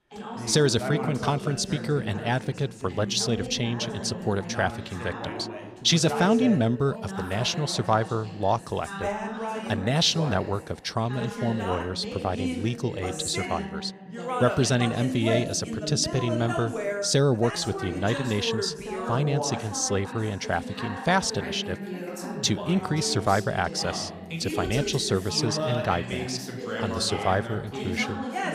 Sarah is a frequent conference speaker and advocate for legislative change in support of trafficking victims. She's a founding member of the National Survivor Law Collective. A national network of trauma informed lawyers providing legal aid to survivors. Representing MVA as a participating member, Sarah works with the United Nations Finance Against Slavery and Trafficking FAST Initiative to increase survivor access to financial services and guide banks on the Survivor Inclusion